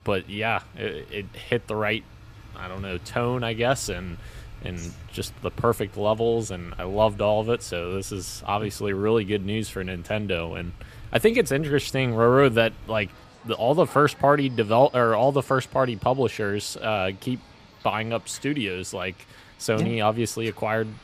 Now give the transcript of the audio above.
but yeah, it, it hit the right—I don't know—tone, I guess, and and just the perfect levels, and I loved all of it. So this is obviously really good news for Nintendo. And I think it's interesting, Roro, that like the, all the first party develop or all the first party publishers uh, keep. Buying up studios like Sony yeah. obviously acquired